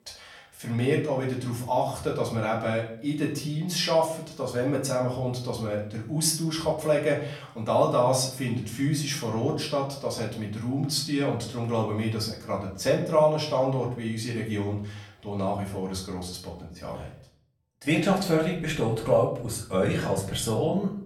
vermehrt auch wieder darauf achten, dass man eben in den Teams arbeitet, dass wenn man zusammenkommt, dass man den Austausch pflegen kann. Und all das findet physisch vor Ort statt. Das hat mit Raum zu tun. Und darum glauben wir, dass gerade der zentraler Standort wie unsere Region hier nach wie vor ein grosses Potenzial hat. Die Wirtschaftsförderung besteht, glaube ich, aus euch als Person